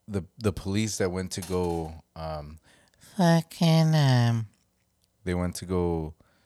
the the police that went to go um fucking um they went to go